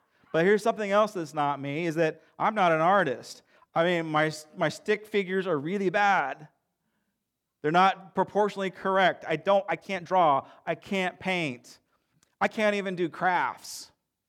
But here's something else that's not me, is that I'm not an artist. I mean, my, my stick figures are really bad. They're not proportionally correct. I don't, I can't draw, I can't paint, I can't even do crafts.